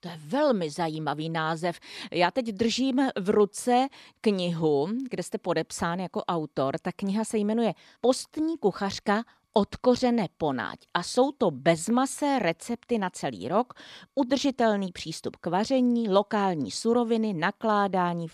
To je velmi zajímavý název. Já teď držím v ruce knihu, kde jste podepsán jako autor. Ta kniha se jmenuje Postní kuchařka odkořené ponáď. A jsou to bezmasé recepty na celý rok, udržitelný přístup k vaření, lokální suroviny, nakládání,